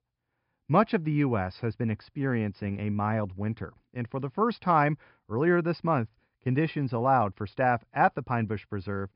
Much of the U.S. has been experiencing a mild winter, and for the first time earlier this month, conditions allowed for staff at the Pine Bush Preserve